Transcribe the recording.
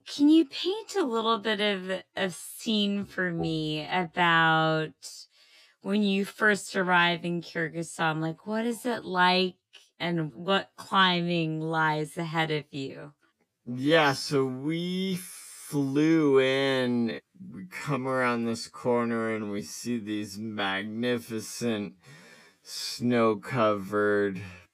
can you paint a little bit of a scene for me about when you first arrive in Kyrgyzstan? Like, what is it like and what climbing lies ahead of you? Yeah, so we flew in. We come around this corner and we see these magnificent snow covered